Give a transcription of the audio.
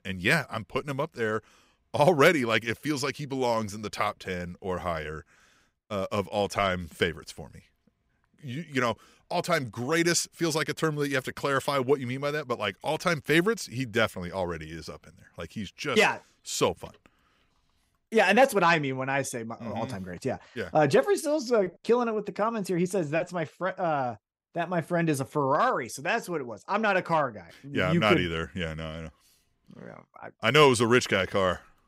and yeah i'm putting him up there already like it feels like he belongs in the top 10 or higher uh, of all time favorites for me you, you know all time greatest feels like a term that you have to clarify what you mean by that but like all time favorites he definitely already is up in there like he's just yeah. so fun yeah, and that's what I mean when I say mm-hmm. all time greats. Yeah. yeah. Uh, Jeffrey still's uh, killing it with the comments here. He says, That's my friend, uh, that my friend is a Ferrari. So that's what it was. I'm not a car guy. Yeah, you I'm could... not either. Yeah, no, I know. Yeah, I... I know it was a rich guy car.